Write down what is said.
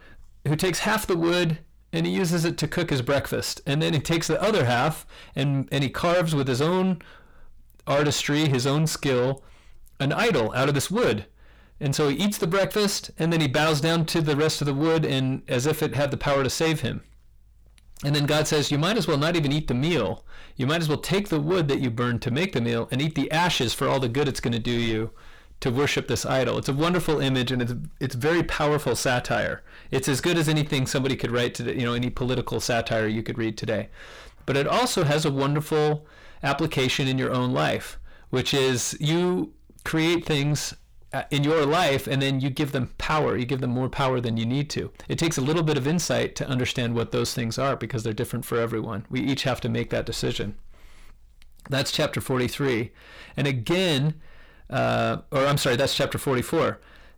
who takes half the wood and he uses it to cook his breakfast and then he takes the other half and and he carves with his own artistry his own skill an idol out of this wood and so he eats the breakfast and then he bows down to the rest of the wood and as if it had the power to save him and then god says you might as well not even eat the meal you might as well take the wood that you burned to make the meal and eat the ashes for all the good it's going to do you to worship this idol it's a wonderful image and it's it's very powerful satire it's as good as anything somebody could write today you know any political satire you could read today but it also has a wonderful application in your own life which is you create things. In your life, and then you give them power. You give them more power than you need to. It takes a little bit of insight to understand what those things are, because they're different for everyone. We each have to make that decision. That's chapter forty-three, and again, uh, or I'm sorry, that's chapter forty-four.